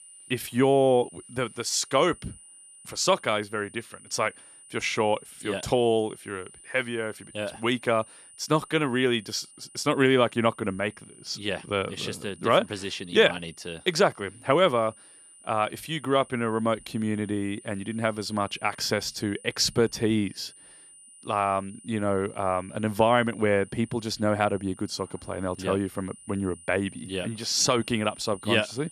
if you're the the scope for soccer is very different. It's like if you're short, if you're yeah. tall, if you're a bit heavier, if you're a bit yeah. weaker, it's not going to really just, it's not really like you're not going to make this. Yeah. The, it's the, just the, the, a different right? position that you yeah. might need to. Exactly. However, uh, if you grew up in a remote community and you didn't have as much access to expertise, um, you know, um, an environment where people just know how to be a good soccer player and they'll yeah. tell you from a, when you're a baby yeah. and you're just soaking it up subconsciously yeah.